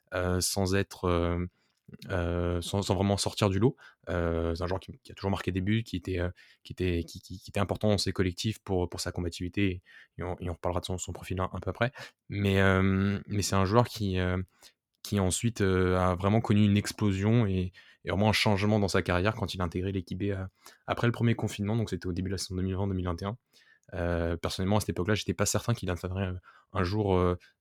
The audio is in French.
sans être euh, euh, sans, sans vraiment sortir du lot. Euh, c'est un joueur qui, qui a toujours marqué des buts, qui était, euh, qui était, qui, qui était important dans ses collectifs pour, pour sa combativité. Et, et on, et on reparlera de son, son profil un, un peu près. Mais, euh, mais c'est un joueur qui, euh, qui ensuite euh, a vraiment connu une explosion et, et vraiment un changement dans sa carrière quand il a intégré l'équipe B euh, après le premier confinement. Donc c'était au début de la saison 2020-2021. Euh, personnellement, à cette époque-là, j'étais pas certain qu'il intégrerait un jour euh,